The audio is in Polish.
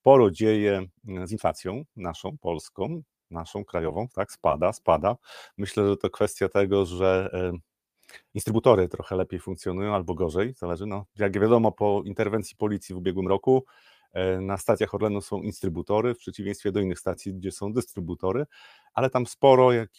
dzieje z inflacją naszą, polską, naszą, krajową, tak? Spada, spada. Myślę, że to kwestia tego, że instrybutory trochę lepiej funkcjonują albo gorzej, zależy. No. jak wiadomo, po interwencji policji w ubiegłym roku... Na stacjach Orlenu są instrybutory, w przeciwieństwie do innych stacji, gdzie są dystrybutory, ale tam sporo